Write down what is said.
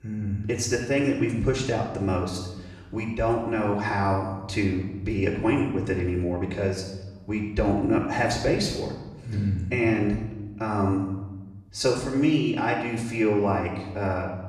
Mm. It's the thing that mm. we've pushed out the most. We don't know how to be acquainted with it anymore because we don't know, have space for it. Mm. And um, so for me, I do feel like uh,